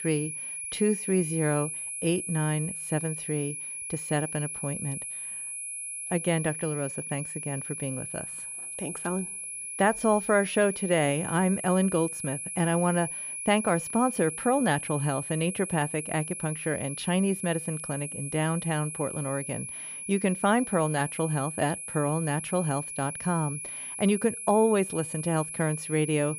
230 8973 to set up an appointment. Again, Dr. LaRosa, thanks again for being with us. Thanks, Ellen. That's all for our show today. I'm Ellen Goldsmith, and I want to thank our sponsor, Pearl Natural Health, a naturopathic, acupuncture, and Chinese medicine clinic in downtown Portland, Oregon. You can find Pearl Natural Health at pearlnaturalhealth.com. And you can always listen to Health Currents Radio